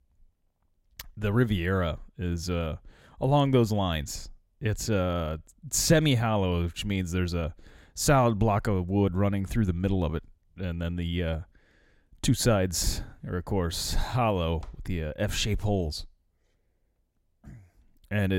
the Riviera is uh, along those lines. It's a uh, semi-hollow, which means there's a solid block of wood running through the middle of it, and then the uh, two sides are of course hollow with the uh, F shaped holes. And